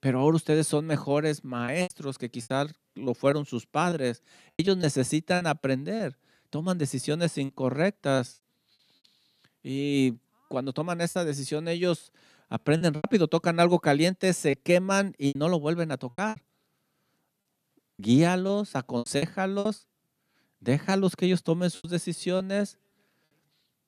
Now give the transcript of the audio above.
pero ahora ustedes son mejores maestros que quizá lo fueron sus padres. Ellos necesitan aprender. Toman decisiones incorrectas. Y cuando toman esa decisión, ellos aprenden rápido, tocan algo caliente, se queman y no lo vuelven a tocar. Guíalos, aconsejalos, déjalos que ellos tomen sus decisiones.